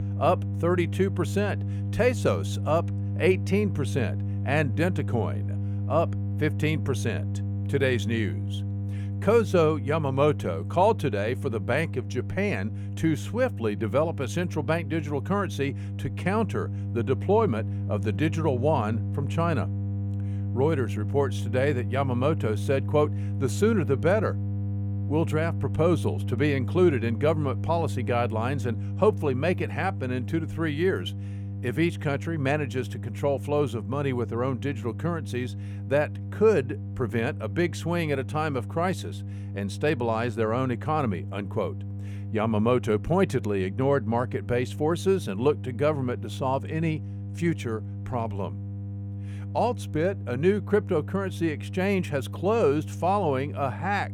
up 32%. Tesos up 18%. And Dentacoin up 15% today's news kozo yamamoto called today for the bank of japan to swiftly develop a central bank digital currency to counter the deployment of the digital yuan from china reuters reports today that yamamoto said quote the sooner the better we'll draft proposals to be included in government policy guidelines and hopefully make it happen in two to three years if each country manages to control flows of money with their own digital currencies, that could prevent a big swing at a time of crisis and stabilize their own economy. Unquote. Yamamoto pointedly ignored market based forces and looked to government to solve any future problem. Altspit, a new cryptocurrency exchange, has closed following a